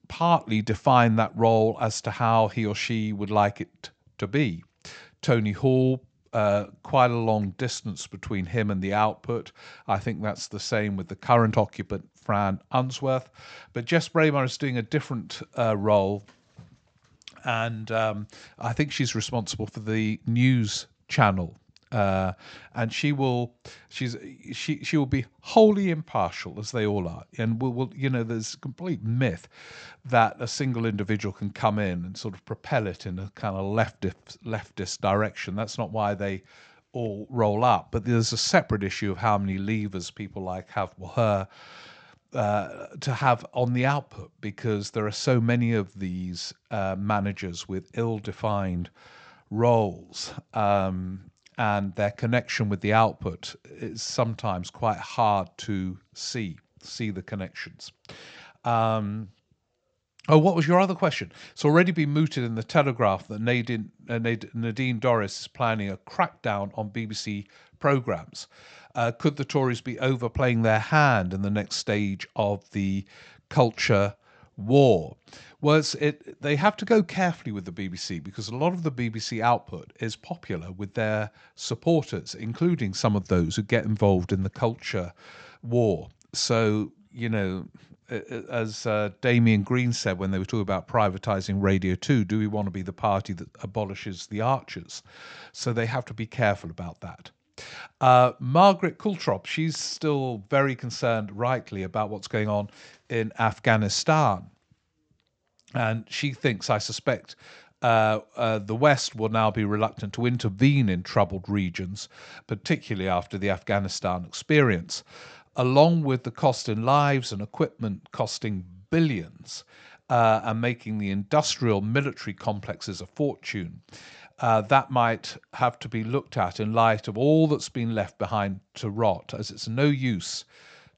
partly define that role as to how he or she would like it to be. Tony Hall, uh, quite a long distance between him and the output. I think that's the same with the current occupant. Fran Unsworth, but Jess Braymer is doing a different uh, role, and um, I think she's responsible for the news channel. Uh, and she will, she's she she will be wholly impartial, as they all are. And will we'll, you know, there's a complete myth that a single individual can come in and sort of propel it in a kind of leftist leftist direction. That's not why they all roll up. But there's a separate issue of how many levers people like have well, her. Uh, to have on the output because there are so many of these uh, managers with ill-defined roles um, and their connection with the output is sometimes quite hard to see. See the connections. Um, oh, what was your other question? It's already been mooted in the Telegraph that Nadine uh, Nadine Doris is planning a crackdown on BBC. Programs. Uh, could the Tories be overplaying their hand in the next stage of the culture war? Well, they have to go carefully with the BBC because a lot of the BBC output is popular with their supporters, including some of those who get involved in the culture war. So, you know, as uh, Damian Green said when they were talking about privatising Radio 2, do we want to be the party that abolishes the archers? So they have to be careful about that. Uh, Margaret Coulthrop, she's still very concerned, rightly, about what's going on in Afghanistan, and she thinks, I suspect, uh, uh, the West will now be reluctant to intervene in troubled regions, particularly after the Afghanistan experience, along with the cost in lives and equipment costing billions uh, and making the industrial military complexes a fortune. Uh, that might have to be looked at in light of all that's been left behind to rot as it's no use